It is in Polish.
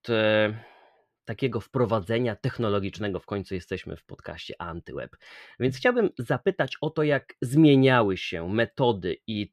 e, takiego wprowadzenia technologicznego. W końcu jesteśmy w podcaście AntyWeb, więc chciałbym zapytać o to, jak zmieniały się metody i